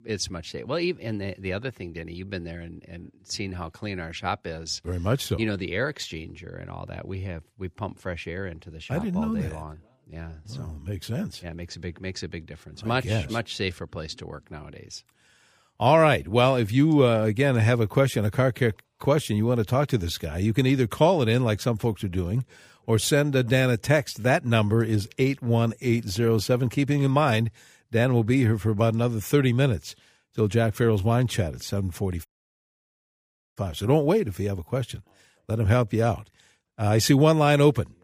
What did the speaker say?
it's much safer. well even, and the, the other thing denny you've been there and, and seen how clean our shop is very much so you know the air exchanger and all that we have we pump fresh air into the shop I didn't all know day that. long yeah well, so it makes sense yeah it makes a big makes a big difference I much guess. much safer place to work nowadays all right well if you uh, again have a question a car care Question: You want to talk to this guy? You can either call it in, like some folks are doing, or send a Dan a text. That number is eight one eight zero seven. Keeping in mind, Dan will be here for about another thirty minutes till Jack Farrell's wine chat at seven forty five. So don't wait if you have a question. Let him help you out. Uh, I see one line open: